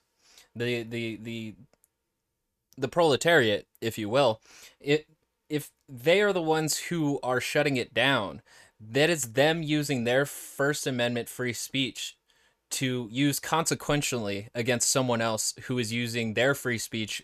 the the the the proletariat, if you will, it if they are the ones who are shutting it down that is them using their first amendment free speech to use consequentially against someone else who is using their free speech